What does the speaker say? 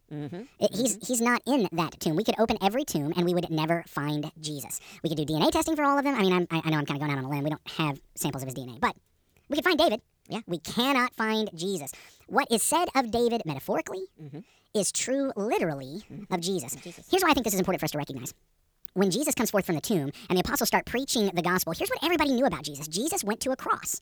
Mm-hmm. It, he's mm-hmm. he's not in that tomb. We could open every tomb, and we would never find Jesus. We could do DNA testing for all of them. I mean, I'm I, I know I'm kind of going out on a limb. We don't have samples of his DNA, but we could find David. Yeah, we cannot find Jesus. What is said of David metaphorically mm-hmm. is true literally mm-hmm. of Jesus. Oh, Jesus. Here's why I think this is important for us to recognize. When Jesus comes forth from the tomb and the apostles start preaching the gospel, here's what everybody knew about Jesus Jesus went to a cross